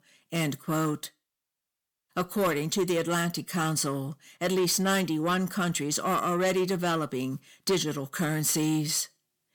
End quote. According to the Atlantic Council, at least 91 countries are already developing digital currencies.